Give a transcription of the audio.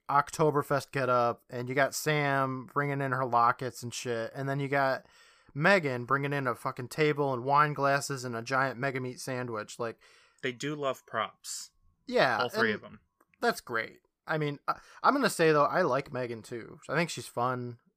Oktoberfest getup and you got Sam bringing in her lockets and shit and then you got Megan bringing in a fucking table and wine glasses and a giant mega meat sandwich. Like they do love props. Yeah, all three of them. That's great. I mean, I, I'm going to say though I like Megan too. I think she's fun